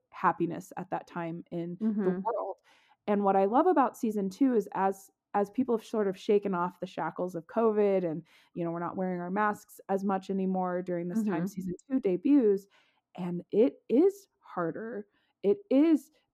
happiness at that time in mm-hmm. the world. And what I love about season two is as as people have sort of shaken off the shackles of covid and you know we're not wearing our masks as much anymore during this mm-hmm. time season two debuts and it is harder it is